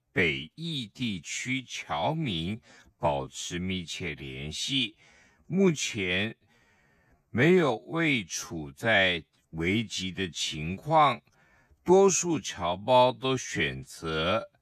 北疫地区侨民保持密切联系，目前没有未处在危急的情况，多数侨胞都选择